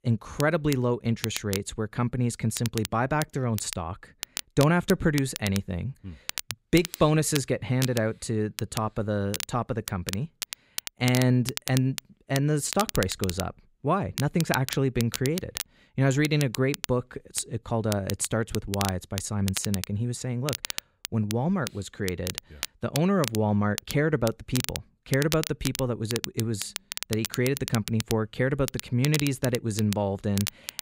Incredibly low interest rates, where companies can simply buy back their own stock, don't have to produce anything. Hmm. Big bonuses get handed out to the top of the top of the company, and and and the stock price goes up. Why? Nothing's actually been created. You know, I was reading a great book. It's it called uh, It starts with "Why." It's by Simon Sinek, and he was saying, "Look, when Walmart was created, yeah. the owner of Walmart cared about the people. Cared about the people. That was It, it was." That he created the company for, cared about the communities that it was involved in,